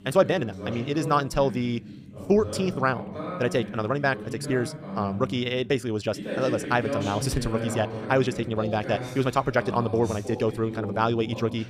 and so I abandon them. I mean, it is not until the 14th round that I take another running back, I take Spears. Um, rookie it basically was just uh, listen i haven't done analysis into rookies yet i was just taking a running back that he was my top projected on the board when i did go through and kind of evaluate each rookie